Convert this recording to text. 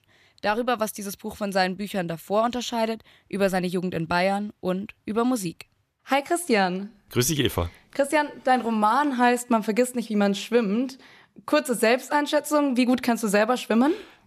Darüber, was dieses Buch von seinen Büchern davor unterscheidet, über seine Jugend in Bayern und über Musik. Hi Christian. Grüß dich, Eva. Christian, dein Roman heißt, man vergisst nicht, wie man schwimmt. Kurze Selbsteinschätzung, wie gut kannst du selber schwimmen?